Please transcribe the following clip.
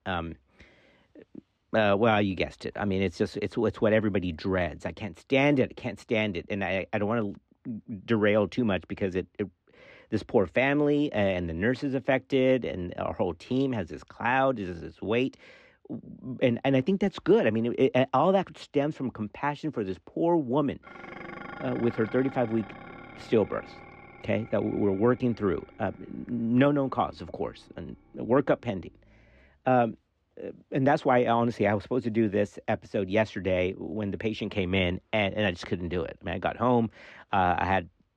Um, uh, well, you guessed it. I mean, it's just it's it's what everybody dreads. I can't stand it. I can't stand it, and I, I don't want to derail too much because it, it this poor family and the nurses affected and our whole team has this cloud, has this, this weight, and and I think that's good. I mean, it, it, all that stems from compassion for this poor woman uh, with her thirty five week stillbirth. Okay, that we're working through, uh, no known cause, of course, and workup pending, um, and that's why honestly I was supposed to do this episode yesterday when the patient came in, and, and I just couldn't do it. I mean, I got home, uh, I had